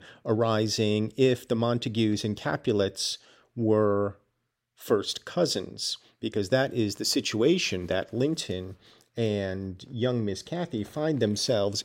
arising if the Montagues and Capulets were first cousins, because that is the situation that Linton and young Miss Cathy find themselves